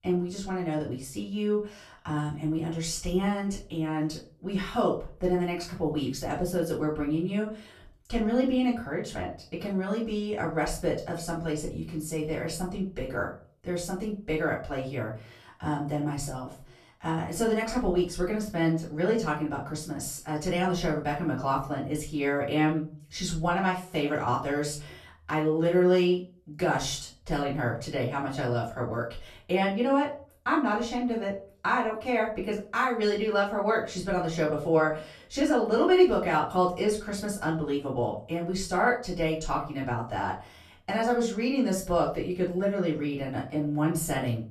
and we just want to know that we see you, um, and we understand, and we hope that in the next couple of weeks the episodes that we're bringing you can really be an encouragement it can really be a respite of someplace that you can say there is something bigger there's something bigger at play here um, than myself uh, so the next couple of weeks we're going to spend really talking about christmas uh, today on the show rebecca mclaughlin is here and she's one of my favorite authors i literally gushed telling her today how much i love her work and you know what i'm not ashamed of it i don't care because i really do love her work she's been on the show before she has a little bitty book out called is christmas unbelievable and we start today talking about that and as i was reading this book that you could literally read in in one setting